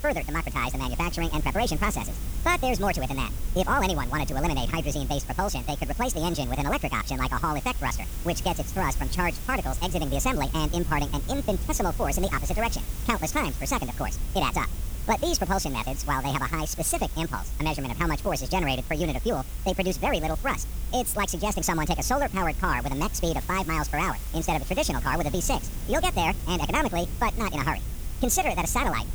further democratize the manufacturing and preparation processes. But there's more to it than that. If all anyone wanted to eliminate hydrazine based propulsion, they could replace the engine with an electric option like a Hall effect thruster, which gets its thrust from charged particles exiting the assembly and imparting an infinitesimal force in the opposite direction countless times per second, of course. It adds up. But these propulsion methods, while they have a high specific impulse, a measurement of how much force is generated per unit of fuel, they produce very little thrust. It's like suggesting someone take a solar powered car with a mech speed of 5 miles per hour instead of a traditional car with a V6. You'll get there, and economically, but not in a hurry. Consider that a satellite,